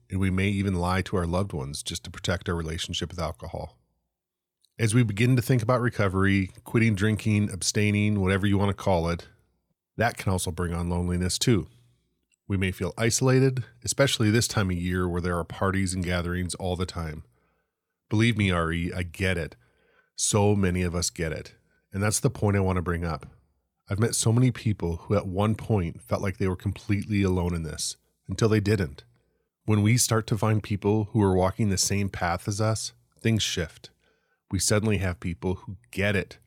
and we may even lie to our loved ones just to protect our relationship with alcohol. As we begin to think about recovery, quitting drinking, abstaining, whatever you want to call it, that can also bring on loneliness too. We may feel isolated, especially this time of year where there are parties and gatherings all the time. Believe me, Ari, I get it. So many of us get it. And that's the point I want to bring up. I've met so many people who, at one point, felt like they were completely alone in this, until they didn't. When we start to find people who are walking the same path as us, things shift. We suddenly have people who get it,